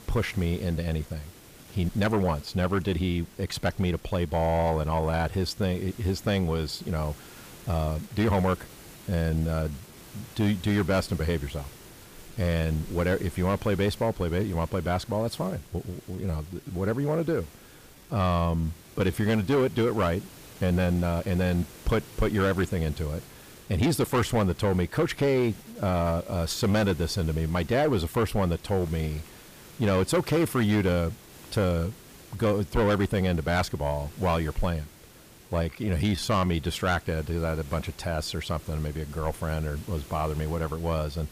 pushed me into anything. he never once, never did he expect me to play ball and all that. his thing, his thing was, you know, uh, do your homework and uh, do, do your best and behave yourself and whatever if you want to play baseball play you want to play basketball that's fine we'll, we'll, you know th- whatever you want to do um, but if you're going to do it do it right and then uh, and then put put your everything into it and he's the first one that told me coach k uh, uh, cemented this into me my dad was the first one that told me you know it's okay for you to to go throw everything into basketball while you're playing like you know he saw me distracted because i had a bunch of tests or something maybe a girlfriend or was bothering me whatever it was and